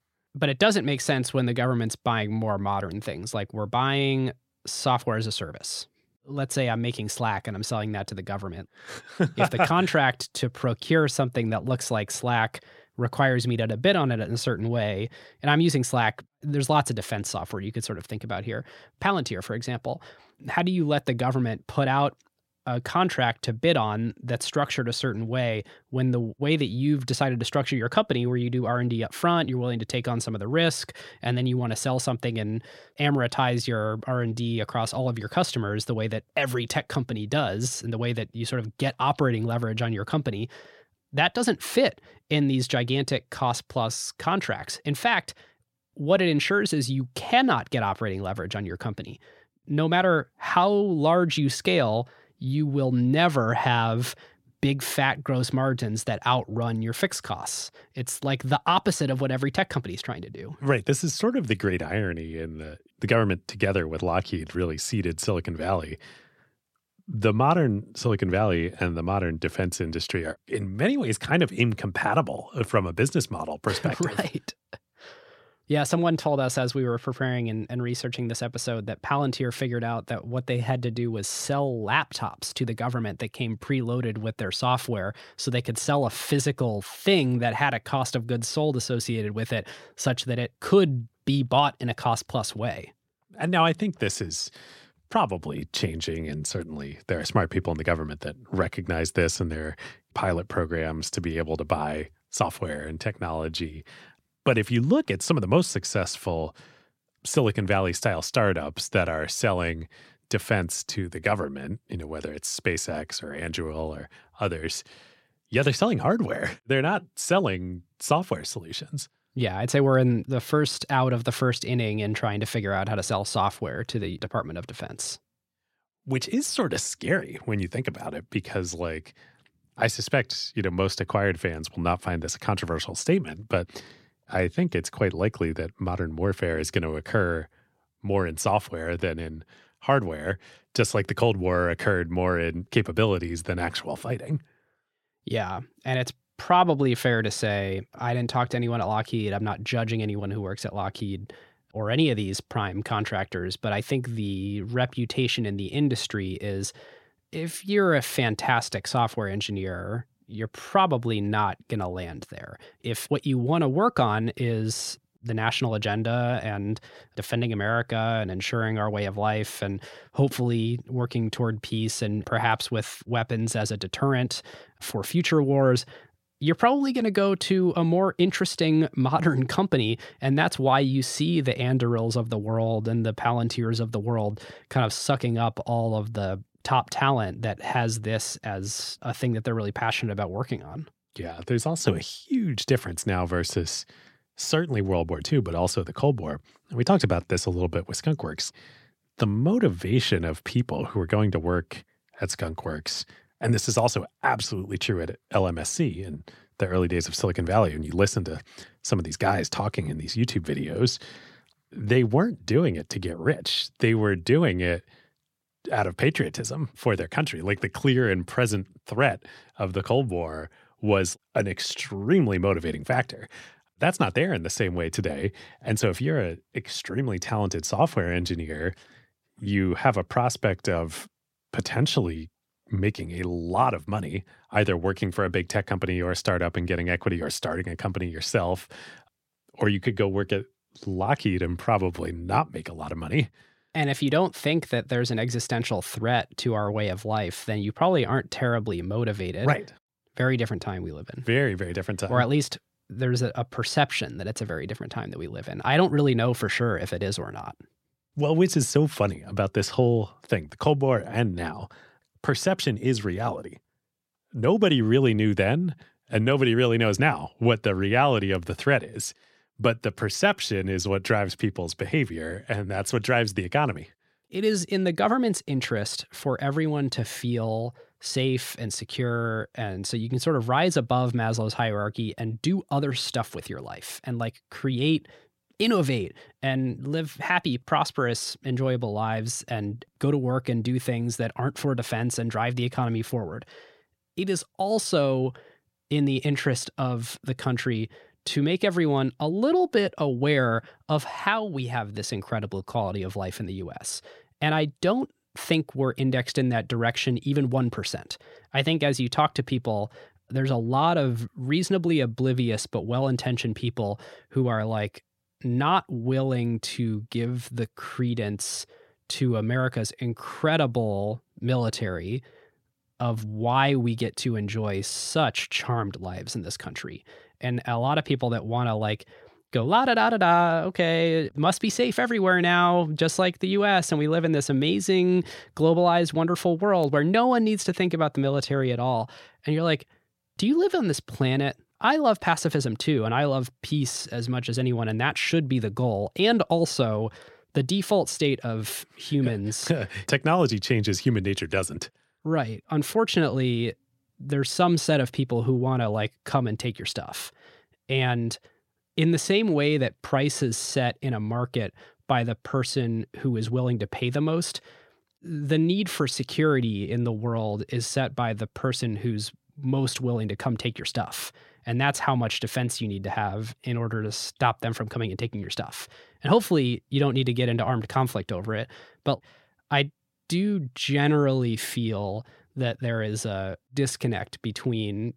But it doesn't make sense when the government's buying more modern things. Like we're buying software as a service. Let's say I'm making Slack and I'm selling that to the government. If the contract to procure something that looks like Slack requires me to bid on it in a certain way, and I'm using Slack, there's lots of defense software you could sort of think about here. Palantir, for example how do you let the government put out a contract to bid on that's structured a certain way when the way that you've decided to structure your company where you do R&D up front, you're willing to take on some of the risk and then you want to sell something and amortize your R&D across all of your customers the way that every tech company does and the way that you sort of get operating leverage on your company that doesn't fit in these gigantic cost plus contracts in fact what it ensures is you cannot get operating leverage on your company no matter how large you scale, you will never have big fat gross margins that outrun your fixed costs. It's like the opposite of what every tech company is trying to do. Right. This is sort of the great irony in the, the government, together with Lockheed, really seeded Silicon Valley. The modern Silicon Valley and the modern defense industry are, in many ways, kind of incompatible from a business model perspective. Right. Yeah, someone told us as we were preparing and, and researching this episode that Palantir figured out that what they had to do was sell laptops to the government that came preloaded with their software so they could sell a physical thing that had a cost of goods sold associated with it such that it could be bought in a cost plus way. And now I think this is probably changing. And certainly there are smart people in the government that recognize this and their pilot programs to be able to buy software and technology. But if you look at some of the most successful Silicon Valley style startups that are selling defense to the government, you know, whether it's SpaceX or Andrew or others, yeah, they're selling hardware. They're not selling software solutions. Yeah, I'd say we're in the first out of the first inning in trying to figure out how to sell software to the Department of Defense. Which is sort of scary when you think about it, because like I suspect, you know, most acquired fans will not find this a controversial statement. But I think it's quite likely that modern warfare is going to occur more in software than in hardware, just like the Cold War occurred more in capabilities than actual fighting. Yeah. And it's probably fair to say I didn't talk to anyone at Lockheed. I'm not judging anyone who works at Lockheed or any of these prime contractors, but I think the reputation in the industry is if you're a fantastic software engineer. You're probably not going to land there. If what you want to work on is the national agenda and defending America and ensuring our way of life and hopefully working toward peace and perhaps with weapons as a deterrent for future wars, you're probably going to go to a more interesting modern company. And that's why you see the Andorils of the world and the Palantirs of the world kind of sucking up all of the. Top talent that has this as a thing that they're really passionate about working on. Yeah. There's also a huge difference now versus certainly World War II, but also the Cold War. And we talked about this a little bit with Skunkworks. The motivation of people who were going to work at Skunkworks, and this is also absolutely true at LMSC in the early days of Silicon Valley. And you listen to some of these guys talking in these YouTube videos, they weren't doing it to get rich. They were doing it out of patriotism for their country like the clear and present threat of the cold war was an extremely motivating factor that's not there in the same way today and so if you're an extremely talented software engineer you have a prospect of potentially making a lot of money either working for a big tech company or a startup and getting equity or starting a company yourself or you could go work at Lockheed and probably not make a lot of money and if you don't think that there's an existential threat to our way of life, then you probably aren't terribly motivated. Right. Very different time we live in. Very, very different time. Or at least there's a, a perception that it's a very different time that we live in. I don't really know for sure if it is or not. Well, which is so funny about this whole thing, the Cold War and now. Perception is reality. Nobody really knew then, and nobody really knows now what the reality of the threat is. But the perception is what drives people's behavior, and that's what drives the economy. It is in the government's interest for everyone to feel safe and secure. And so you can sort of rise above Maslow's hierarchy and do other stuff with your life and like create, innovate, and live happy, prosperous, enjoyable lives and go to work and do things that aren't for defense and drive the economy forward. It is also in the interest of the country. To make everyone a little bit aware of how we have this incredible quality of life in the US. And I don't think we're indexed in that direction, even 1%. I think as you talk to people, there's a lot of reasonably oblivious but well intentioned people who are like not willing to give the credence to America's incredible military of why we get to enjoy such charmed lives in this country. And a lot of people that want to like go, la da da da da, okay, must be safe everywhere now, just like the US. And we live in this amazing, globalized, wonderful world where no one needs to think about the military at all. And you're like, do you live on this planet? I love pacifism too. And I love peace as much as anyone. And that should be the goal. And also the default state of humans. Technology changes, human nature doesn't. Right. Unfortunately, there's some set of people who want to like come and take your stuff and in the same way that price is set in a market by the person who is willing to pay the most the need for security in the world is set by the person who's most willing to come take your stuff and that's how much defense you need to have in order to stop them from coming and taking your stuff and hopefully you don't need to get into armed conflict over it but i do generally feel that there is a disconnect between